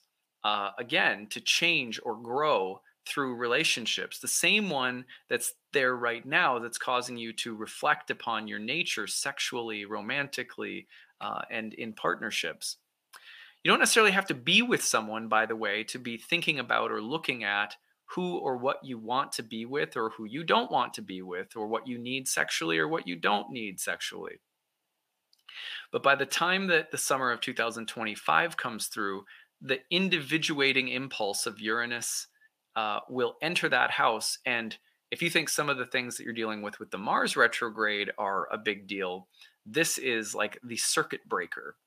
again to change or grow Through relationships, the same one that's there right now that's causing you to reflect upon your nature sexually, romantically, uh, and in partnerships. You don't necessarily have to be with someone, by the way, to be thinking about or looking at who or what you want to be with or who you don't want to be with or what you need sexually or what you don't need sexually. But by the time that the summer of 2025 comes through, the individuating impulse of Uranus. Uh, will enter that house. And if you think some of the things that you're dealing with with the Mars retrograde are a big deal, this is like the circuit breaker.